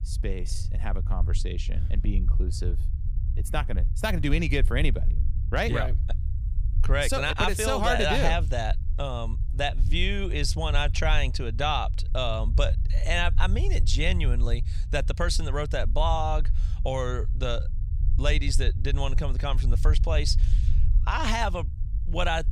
space and have a conversation and be inclusive, it's not gonna it's not gonna do any good for anybody, right? Yeah. Right. Correct. So, and I, but I it's feel so hard that, to that I have that. Um, that view is one I'm trying to adopt. Um, but and I, I mean it genuinely that the person that wrote that blog or the ladies that didn't want to come to the conference in the first place, I have a what i